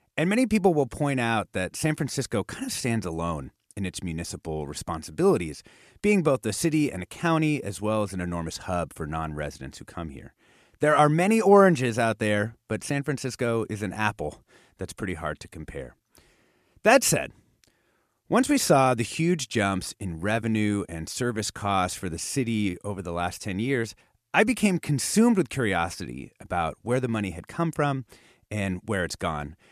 And many people will point out that San Francisco kind of stands alone. In its municipal responsibilities, being both the city and a county, as well as an enormous hub for non residents who come here. There are many oranges out there, but San Francisco is an apple that's pretty hard to compare. That said, once we saw the huge jumps in revenue and service costs for the city over the last 10 years, I became consumed with curiosity about where the money had come from and where it's gone.